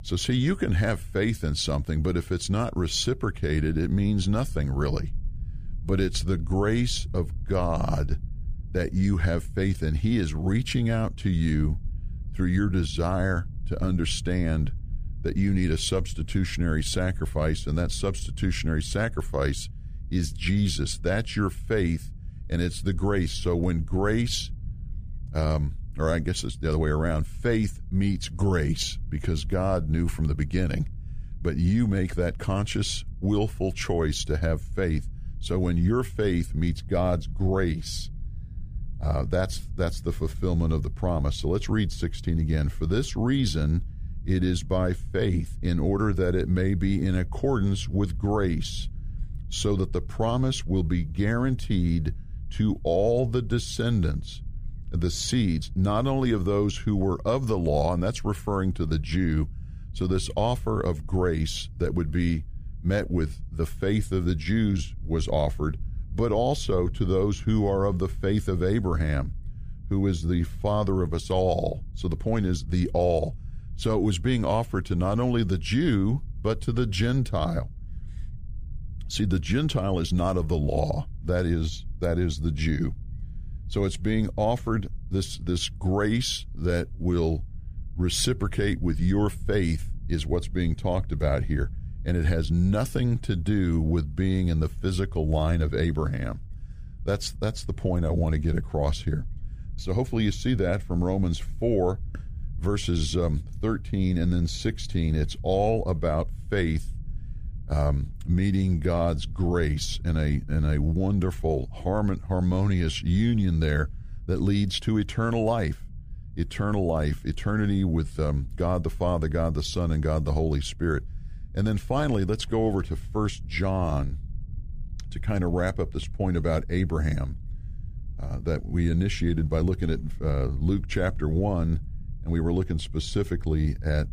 So, see, you can have faith in something, but if it's not reciprocated, it means nothing really. But it's the grace of God that you have faith in. He is reaching out to you through your desire to understand that you need a substitutionary sacrifice. And that substitutionary sacrifice is Jesus. That's your faith, and it's the grace. So when grace, um, or I guess it's the other way around, faith meets grace because God knew from the beginning. But you make that conscious, willful choice to have faith. So when your faith meets God's grace, uh, that's that's the fulfillment of the promise. So let's read 16 again. For this reason, it is by faith in order that it may be in accordance with grace, so that the promise will be guaranteed to all the descendants, the seeds, not only of those who were of the law, and that's referring to the Jew, so this offer of grace that would be, met with the faith of the jews was offered but also to those who are of the faith of abraham who is the father of us all so the point is the all so it was being offered to not only the jew but to the gentile see the gentile is not of the law that is that is the jew so it's being offered this this grace that will reciprocate with your faith is what's being talked about here and it has nothing to do with being in the physical line of Abraham. That's, that's the point I want to get across here. So, hopefully, you see that from Romans 4, verses um, 13 and then 16. It's all about faith, um, meeting God's grace in a, in a wonderful, harmonious union there that leads to eternal life eternal life, eternity with um, God the Father, God the Son, and God the Holy Spirit and then finally let's go over to 1st john to kind of wrap up this point about abraham uh, that we initiated by looking at uh, luke chapter 1 and we were looking specifically